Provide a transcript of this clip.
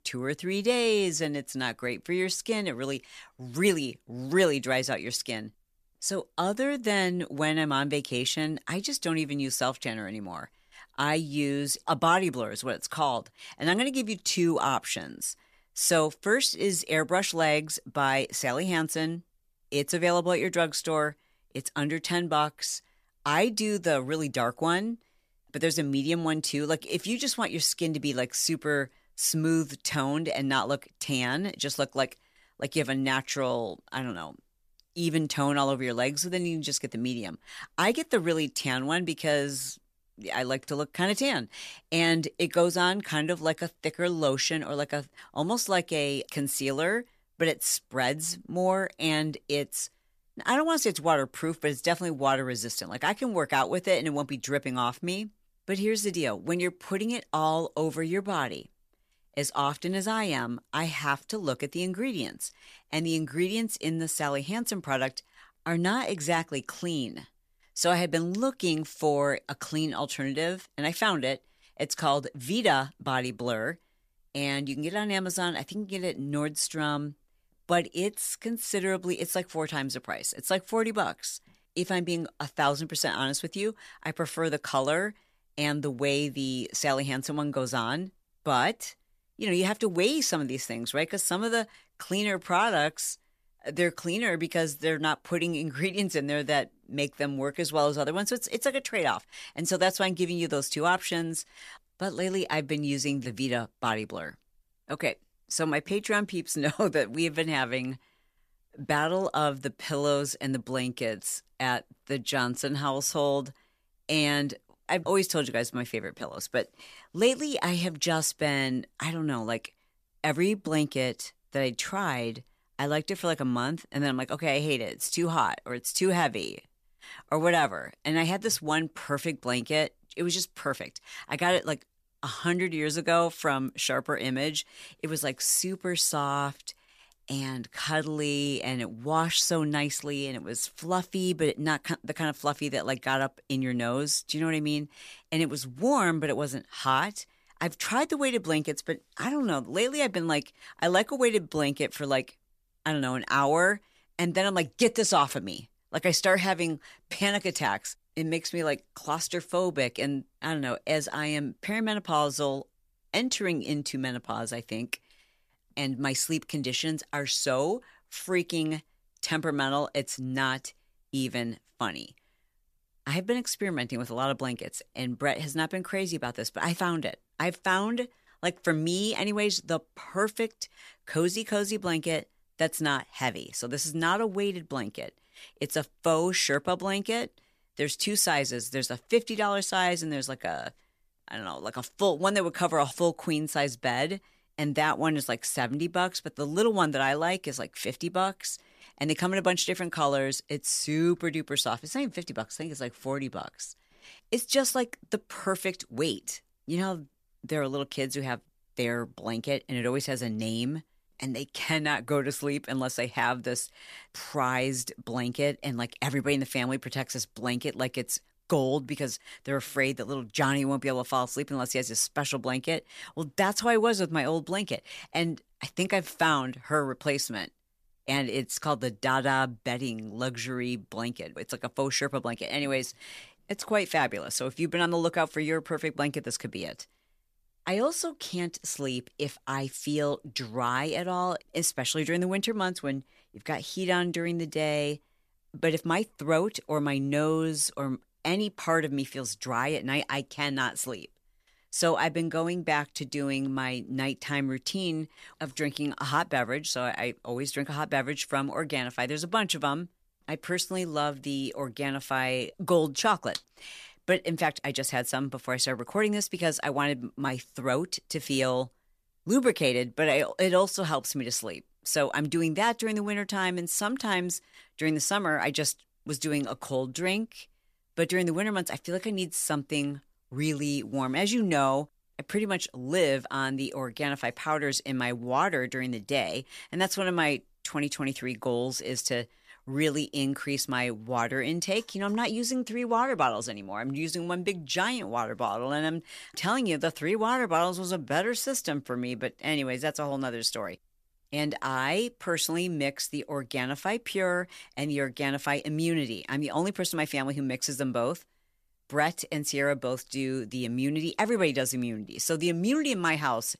two or three days, and it's not great for your skin. It really, really, really dries out your skin. So, other than when I'm on vacation, I just don't even use self tanner anymore. I use a body blur, is what it's called, and I'm going to give you two options. So, first is airbrush legs by Sally Hansen. It's available at your drugstore. It's under ten bucks. I do the really dark one. But there's a medium one too. Like if you just want your skin to be like super smooth toned and not look tan, just look like, like you have a natural, I don't know, even tone all over your legs. So then you can just get the medium. I get the really tan one because I like to look kind of tan and it goes on kind of like a thicker lotion or like a, almost like a concealer, but it spreads more and it's, I don't want to say it's waterproof, but it's definitely water resistant. Like I can work out with it and it won't be dripping off me. But here's the deal: when you're putting it all over your body, as often as I am, I have to look at the ingredients, and the ingredients in the Sally Hansen product are not exactly clean. So I had been looking for a clean alternative, and I found it. It's called Vita Body Blur, and you can get it on Amazon. I think you can get it at Nordstrom, but it's considerably—it's like four times the price. It's like forty bucks. If I'm being a thousand percent honest with you, I prefer the color and the way the Sally Hansen one goes on. But, you know, you have to weigh some of these things, right? Because some of the cleaner products, they're cleaner because they're not putting ingredients in there that make them work as well as other ones. So it's, it's like a trade-off. And so that's why I'm giving you those two options. But lately, I've been using the Vita Body Blur. Okay, so my Patreon peeps know that we have been having Battle of the Pillows and the Blankets at the Johnson household. And... I've always told you guys my favorite pillows, but lately I have just been, I don't know, like every blanket that I tried, I liked it for like a month, and then I'm like, okay, I hate it. It's too hot or it's too heavy or whatever. And I had this one perfect blanket. It was just perfect. I got it like a hundred years ago from Sharper Image. It was like super soft and cuddly and it washed so nicely and it was fluffy but not the kind of fluffy that like got up in your nose do you know what i mean and it was warm but it wasn't hot i've tried the weighted blankets but i don't know lately i've been like i like a weighted blanket for like i don't know an hour and then i'm like get this off of me like i start having panic attacks it makes me like claustrophobic and i don't know as i am perimenopausal entering into menopause i think and my sleep conditions are so freaking temperamental. It's not even funny. I have been experimenting with a lot of blankets, and Brett has not been crazy about this, but I found it. I found, like for me, anyways, the perfect cozy, cozy blanket that's not heavy. So, this is not a weighted blanket, it's a faux Sherpa blanket. There's two sizes there's a $50 size, and there's like a, I don't know, like a full one that would cover a full queen size bed. And that one is like 70 bucks, but the little one that I like is like 50 bucks. And they come in a bunch of different colors. It's super duper soft. It's not even 50 bucks, I think it's like 40 bucks. It's just like the perfect weight. You know, how there are little kids who have their blanket and it always has a name and they cannot go to sleep unless they have this prized blanket. And like everybody in the family protects this blanket like it's gold because they're afraid that little Johnny won't be able to fall asleep unless he has his special blanket. Well, that's how I was with my old blanket and I think I've found her replacement and it's called the Dada bedding luxury blanket. It's like a faux sherpa blanket. Anyways, it's quite fabulous. So if you've been on the lookout for your perfect blanket, this could be it. I also can't sleep if I feel dry at all, especially during the winter months when you've got heat on during the day, but if my throat or my nose or any part of me feels dry at night i cannot sleep so i've been going back to doing my nighttime routine of drinking a hot beverage so i always drink a hot beverage from organifi there's a bunch of them i personally love the organifi gold chocolate but in fact i just had some before i started recording this because i wanted my throat to feel lubricated but I, it also helps me to sleep so i'm doing that during the wintertime and sometimes during the summer i just was doing a cold drink but during the winter months i feel like i need something really warm as you know i pretty much live on the organifi powders in my water during the day and that's one of my 2023 goals is to really increase my water intake you know i'm not using three water bottles anymore i'm using one big giant water bottle and i'm telling you the three water bottles was a better system for me but anyways that's a whole nother story and I personally mix the Organifi Pure and the Organifi Immunity. I'm the only person in my family who mixes them both. Brett and Sierra both do the immunity. Everybody does immunity. So the immunity in my house